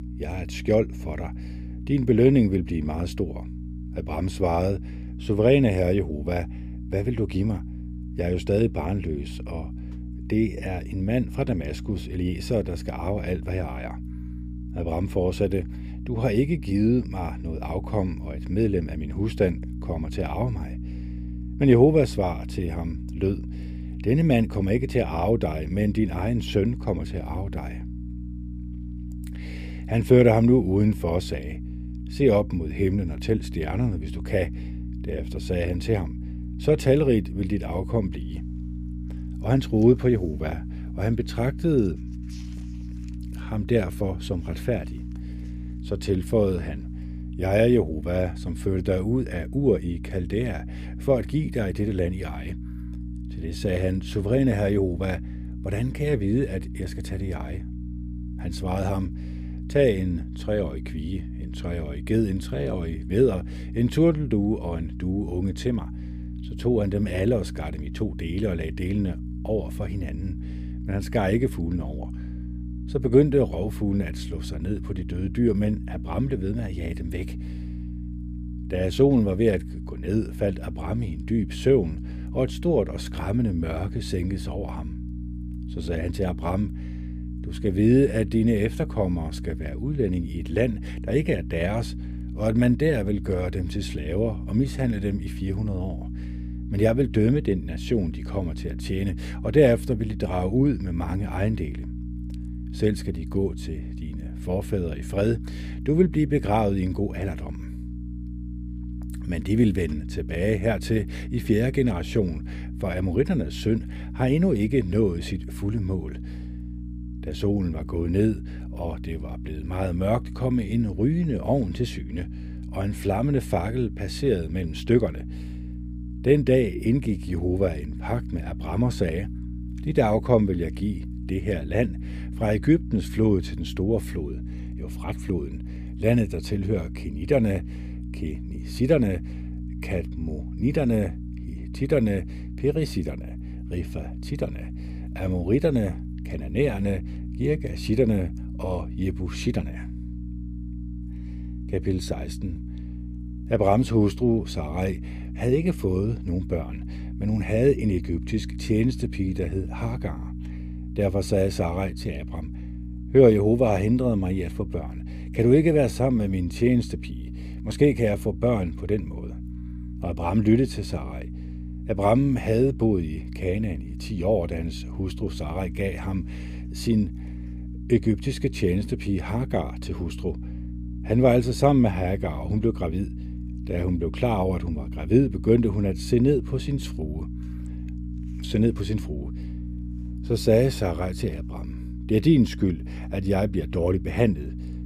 jeg er et skjold for dig. Din belønning vil blive meget stor. Abram svarede, Suveræne herre Jehova, hvad vil du give mig? Jeg er jo stadig barnløs, og det er en mand fra Damaskus, Eliezer, der skal arve alt, hvad jeg ejer. Abram fortsatte, du har ikke givet mig noget afkom, og et medlem af min husstand kommer til at arve mig. Men Jehovas svar til ham lød, denne mand kommer ikke til at arve dig, men din egen søn kommer til at arve dig. Han førte ham nu udenfor og sagde, Se op mod himlen og tæl stjernerne, hvis du kan. Derefter sagde han til ham, Så talrigt vil dit afkom blive. Og han troede på Jehova, og han betragtede ham derfor som retfærdig. Så tilføjede han, Jeg er Jehova, som førte dig ud af ur i Kaldæa, for at give dig dette land i eje. Til det sagde han, suveræne herre Jehova, hvordan kan jeg vide, at jeg skal tage det jeg? Han svarede ham, tag en treårig kvige, en treårig ged, en treårig veder, en turteldue og en du unge til mig. Så tog han dem alle og skar dem i to dele og lagde delene over for hinanden. Men han skar ikke fuglen over. Så begyndte rovfuglen at slå sig ned på de døde dyr, men Abram blev ved med at jage dem væk. Da solen var ved at gå ned, faldt Abraham i en dyb søvn, og et stort og skræmmende mørke sænkes over ham. Så sagde han til Abraham, du skal vide, at dine efterkommere skal være udlænding i et land, der ikke er deres, og at man der vil gøre dem til slaver og mishandle dem i 400 år. Men jeg vil dømme den nation, de kommer til at tjene, og derefter vil de drage ud med mange ejendele. Selv skal de gå til dine forfædre i fred. Du vil blive begravet i en god alderdom. Men det vil vende tilbage hertil i fjerde generation, for amoritternes søn har endnu ikke nået sit fulde mål. Da solen var gået ned, og det var blevet meget mørkt, kom en rygende ovn til syne, og en flammende fakkel passerede mellem stykkerne. Den dag indgik Jehova en pagt med Abraham og sagde, De afkom vil jeg give det her land, fra Ægyptens flod til den store flod, jo fratfloden, landet der tilhører kenitterne, kenisiderne, kadmoniderne, hititerne, perisiderne, rifatiderne, amoriterne, kananæerne, siderne og jebusiterne. Kapitel 16 Abrahams hustru Sarai havde ikke fået nogen børn, men hun havde en ægyptisk tjenestepige, der hed Hagar. Derfor sagde Sarai til Abram, Hør, Jehova har hindret mig i at få børn. Kan du ikke være sammen med min tjenestepige? Måske kan jeg få børn på den måde. Og Abraham lyttede til Sarai. Abraham havde boet i Kanaan i ti år, da hans hustru Sarai gav ham sin ægyptiske tjenestepige Hagar til hustru. Han var altså sammen med Hagar, og hun blev gravid. Da hun blev klar over, at hun var gravid, begyndte hun at se ned på sin frue. Se ned på sin frue. Så sagde Sarai til Abraham. Det din skyld, at jeg bliver dårligt behandlet.